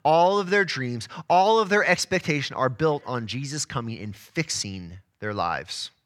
all of their dreams, all of their expectation are built on Jesus coming and fixing their lives.